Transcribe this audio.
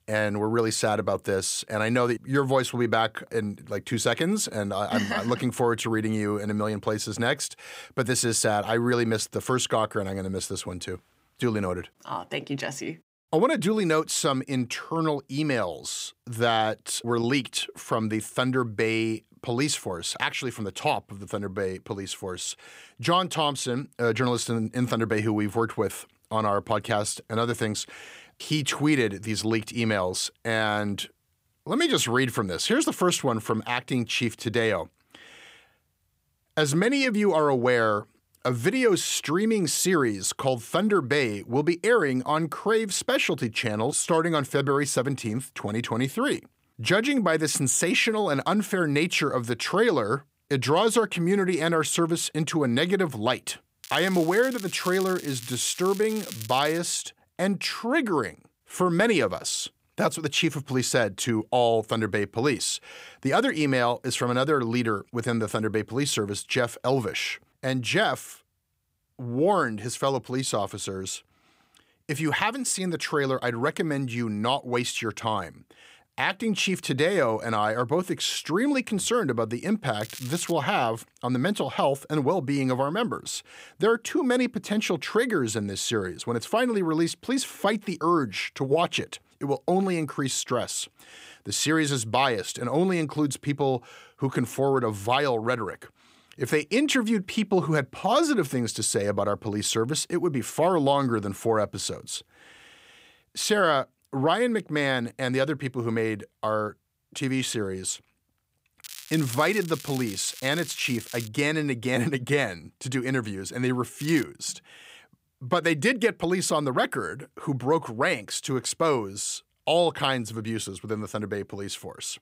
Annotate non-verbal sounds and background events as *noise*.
and were really sad about this. And I know that your voice will be back in like two seconds. And I'm *laughs* looking forward to reading you in a million places next. But this is sad. I really missed the first Gawker, and I'm going to miss this one too. Duly noted. Oh, thank you, Jesse i want to duly note some internal emails that were leaked from the thunder bay police force actually from the top of the thunder bay police force john thompson a journalist in, in thunder bay who we've worked with on our podcast and other things he tweeted these leaked emails and let me just read from this here's the first one from acting chief tadeo as many of you are aware a video streaming series called Thunder Bay will be airing on Crave Specialty Channels starting on February 17th, 2023. Judging by the sensational and unfair nature of the trailer, it draws our community and our service into a negative light. I am aware that the trailer is disturbing, biased, and triggering for many of us. That's what the chief of police said to all Thunder Bay Police. The other email is from another leader within the Thunder Bay Police Service, Jeff Elvish. And Jeff warned his fellow police officers If you haven't seen the trailer, I'd recommend you not waste your time. Acting Chief Tadeo and I are both extremely concerned about the impact this will have on the mental health and well being of our members. There are too many potential triggers in this series. When it's finally released, please fight the urge to watch it. It will only increase stress. The series is biased and only includes people who can forward a vile rhetoric. If they interviewed people who had positive things to say about our police service, it would be far longer than four episodes. Sarah, Ryan McMahon and the other people who made our TV series invited the police and its chief again and again and again to do interviews, and they refused. But they did get police on the record who broke ranks to expose all kinds of abuses within the Thunder Bay Police Force